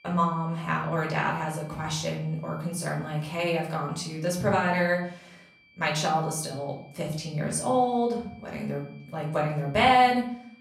a mom ha- or a dad has a question or concern like hey i've gone to this provider my child is still 15 years old wetting their like wetting their bed